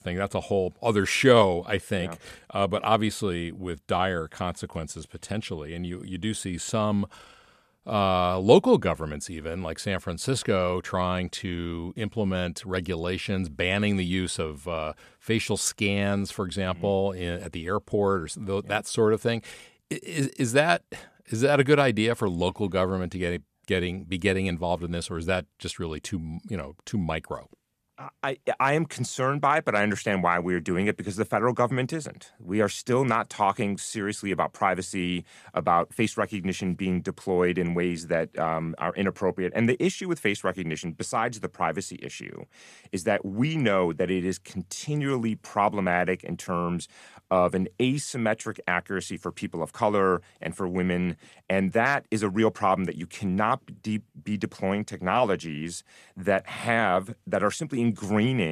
things. That's a whole other show, I think, yeah. uh, but obviously with dire consequences potentially. And you you do see some uh, local governments, even like San Francisco, trying to implement regulations banning the use of uh, facial scans, for example, mm-hmm. in, at the airport or th- that yeah. sort of thing. Is, is, that, is that a good idea for local government to get getting, be getting involved in this, or is that just really too you know too micro? I, I am concerned by it, but I understand why we are doing it because the federal government isn't. We are still not talking seriously about privacy, about face recognition being deployed in ways that um, are inappropriate. And the issue with face recognition, besides the privacy issue, is that we know that it is continually problematic in terms of an asymmetric accuracy for people of color and for women. And that is a real problem that you cannot de- be deploying technologies that have, that are simply